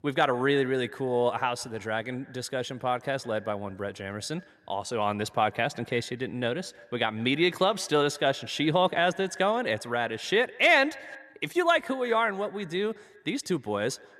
we've got a really, really cool House of the Dragon discussion podcast led by one Brett Jamerson. Also on this podcast, in case you didn't notice, we got Media Club still discussing She-Hulk as it's going. It's rad as shit. And if you like who we are and what we do, these two boys,